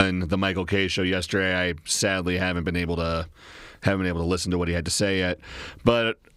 the Michael K show yesterday. I sadly haven't been able to haven't been able to listen to what he had to say yet. But